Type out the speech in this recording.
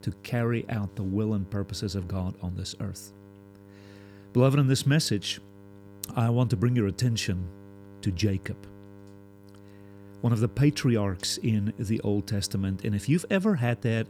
To carry out the will and purposes of God on this earth. Beloved, in this message, I want to bring your attention to Jacob, one of the patriarchs in the Old Testament. And if you've ever had that